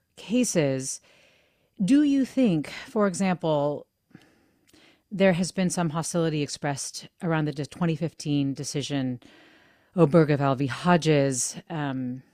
cases? Do you think, for example, there has been some hostility expressed around the 2015 decision, Obergefell v. Hodges. Um,